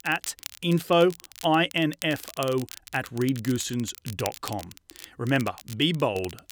at info at readgoosens.com. Remember, be bold,